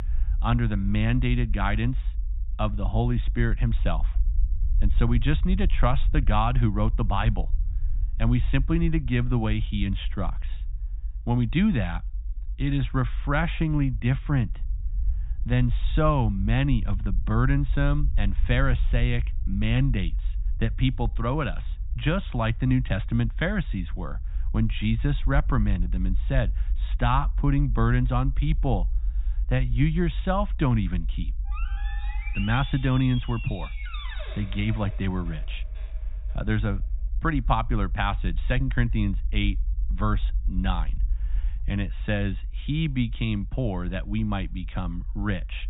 under the mandated guidance of the Holy Spirit himself. And so we just need to trust the God who wrote the Bible, and we simply need to give the way he instructs. When we do that, it is refreshingly different than so many of the burdensome and Pharisaic mandates that people throw at us, just like the New Testament Pharisees were when jesus reprimanded them and said stop putting burdens on people that you yourself don't even keep the macedonians were poor they gave like they were rich uh, there's a pretty popular passage 2nd corinthians 8 verse 9 and it says he became poor that we might become rich